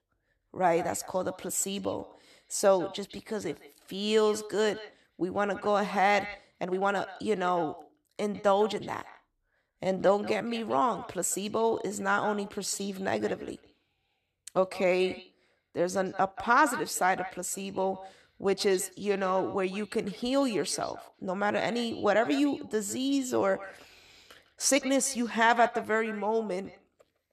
right? That's called a placebo. So just because it feels good, we want to go ahead and we want to, you know, indulge in that and don't get me wrong placebo is not only perceived negatively okay there's an, a positive side of placebo which is you know where you can heal yourself no matter any whatever you disease or sickness you have at the very moment